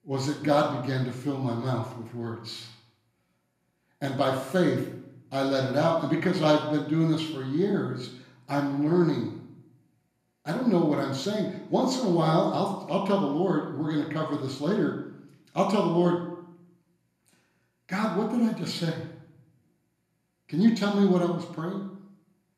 was that god began to fill my mouth with words and by faith I let it out and because I've been doing this for years, I'm learning. I don't know what I'm saying. Once in a while, I'll I'll tell the Lord, and we're going to cover this later. I'll tell the Lord, God, what did I just say? Can you tell me what I was praying?